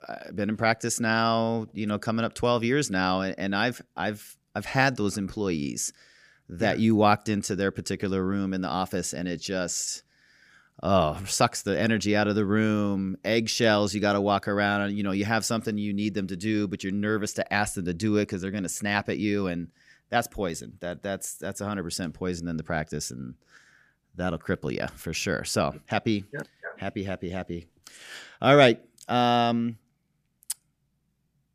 been in practice now, you know, coming up twelve years now, and I've I've I've had those employees that yeah. you walked into their particular room in the office, and it just oh sucks the energy out of the room. Eggshells, you got to walk around. You know, you have something you need them to do, but you're nervous to ask them to do it because they're going to snap at you, and that's poison. That that's that's hundred percent poison in the practice, and that'll cripple you for sure. So happy. Yeah. Happy happy, happy. all right um,